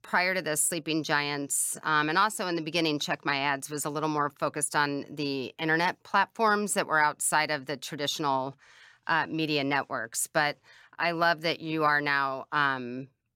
Prior to the sleeping giants, um, and also in the beginning, check my ads was a little more focused on the internet platforms that were outside of the traditional uh, media networks. But I love that you are now um,